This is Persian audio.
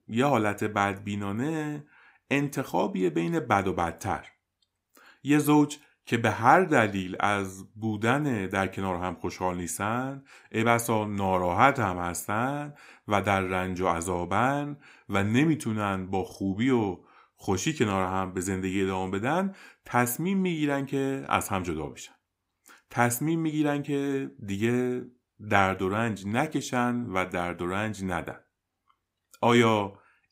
یه حالت بدبینانه انتخابی بین بد و بدتر یه زوج که به هر دلیل از بودن در کنار هم خوشحال نیستن ای بسا ناراحت هم هستن و در رنج و عذابن و نمیتونن با خوبی و خوشی کنار هم به زندگی ادامه بدن تصمیم میگیرن که از هم جدا بشن تصمیم میگیرن که دیگه درد و رنج نکشن و درد و رنج ندن آیا